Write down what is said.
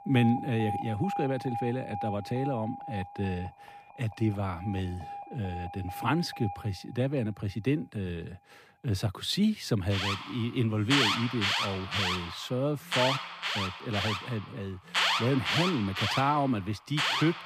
Men øh, jeg, jeg husker i hvert tilfælde, at der var tale om, at øh, at det var med øh, den franske præs- daværende præsident øh, øh, Sarkozy som havde været i- involveret i det og havde sørget for at eller havde, havde, havde lavet en handel med Katar om at hvis de